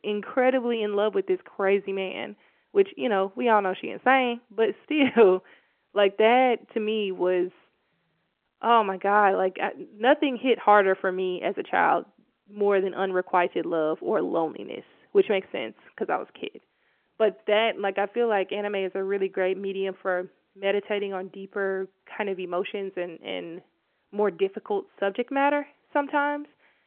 incredibly in love with this crazy man. Which, you know, we all know she insane, but still, like, that to me was, oh my God, like, I, nothing hit harder for me as a child more than unrequited love or loneliness, which makes sense because I was a kid. But that, like, I feel like anime is a really great medium for meditating on deeper kind of emotions and, and more difficult subject matter sometimes.